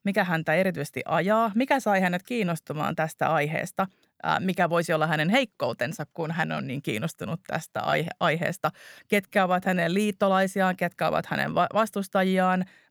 mikä häntä erityisesti ajaa, mikä sai hänet kiinnostumaan tästä aiheesta, mikä voisi olla hänen heikkoutensa, kun hän on niin kiinnostunut tästä aihe- aiheesta, ketkä ovat hänen liittolaisiaan, ketkä ovat hänen vastustajiaan,